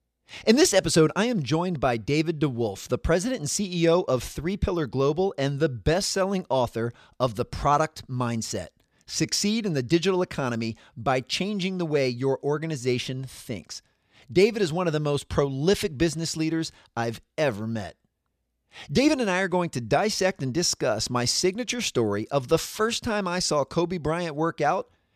In this episode, I am joined by David DeWolf, the president and CEO of Three Pillar Global and the best selling author of The Product Mindset Succeed in the Digital Economy by Changing the Way Your Organization Thinks. David is one of the most prolific business leaders I've ever met. David and I are going to dissect and discuss my signature story of the first time I saw Kobe Bryant work out